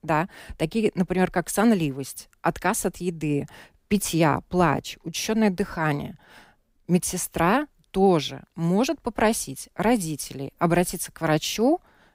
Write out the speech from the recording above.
да, такие, например, как сонливость, отказ от еды, питья, плач, учащенное дыхание, медсестра тоже может попросить родителей обратиться к врачу